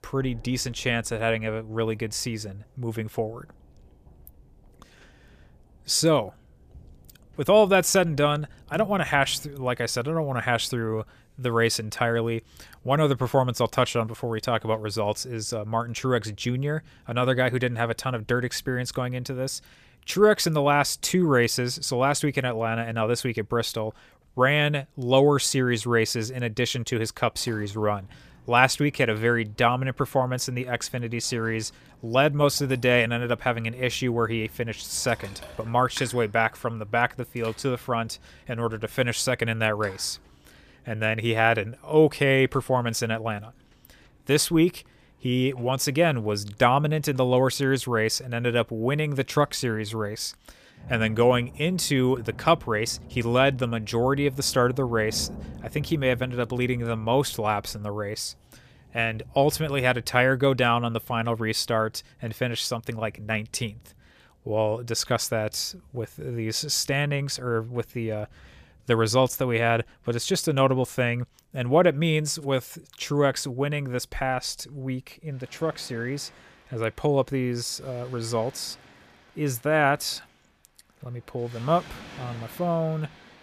pretty decent chance at having a really good season moving forward so with all of that said and done i don't want to hash through like i said i don't want to hash through the race entirely one other performance i'll touch on before we talk about results is uh, martin truex jr another guy who didn't have a ton of dirt experience going into this Trux in the last two races, so last week in Atlanta and now this week at Bristol, ran lower series races in addition to his Cup Series run. Last week had a very dominant performance in the Xfinity Series, led most of the day, and ended up having an issue where he finished second, but marched his way back from the back of the field to the front in order to finish second in that race. And then he had an okay performance in Atlanta. This week, he once again was dominant in the lower series race and ended up winning the truck series race and then going into the cup race he led the majority of the start of the race i think he may have ended up leading the most laps in the race and ultimately had a tire go down on the final restart and finish something like 19th we'll discuss that with these standings or with the uh, the results that we had, but it's just a notable thing. And what it means with Truex winning this past week in the Truck Series, as I pull up these uh, results, is that, let me pull them up on my phone